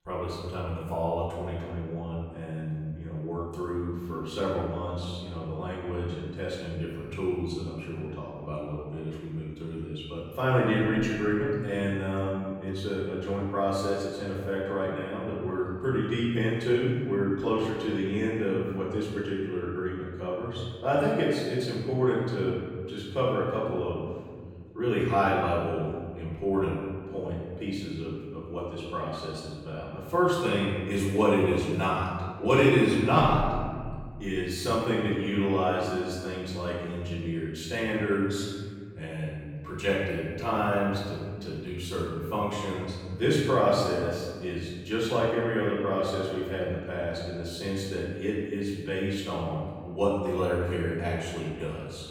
Probably sometime in the fall of 2021, and you know, work through for several months, you know, the language and testing different tools that I'm sure we'll talk about a little bit as we move through this. But finally, did reach agreement, and um, it's a, a joint process that's in effect right now that we're pretty deep into. We're closer to the end of what this particular agreement covers. I think it's it's important to just cover a couple of really high level important. Pieces of, of what this process is about. And the first thing is what it is not. What it is not is something that utilizes things like engineered standards and projected times to, to do certain functions. This process is just like every other process we've had in the past in the sense that it is based on what the letter carrier actually does,